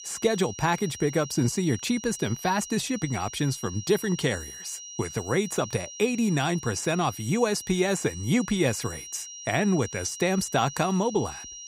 Schedule package pickups and see your cheapest and fastest shipping options from different carriers. With rates up to 89% off USPS and UPS rates. And with the Stamps.com mobile app,